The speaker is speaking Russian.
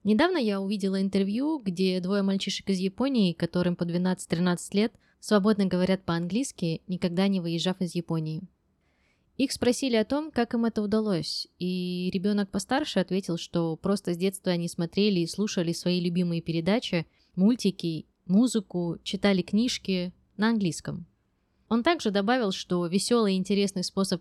Недавно я увидела интервью, где двое мальчишек из Японии, которым по 12-13 лет, свободно говорят по-английски, никогда не выезжав из Японии. Их спросили о том, как им это удалось, и ребенок постарше ответил, что просто с детства они смотрели и слушали свои любимые передачи, мультики, музыку, читали книжки на английском. Он также добавил, что веселый и интересный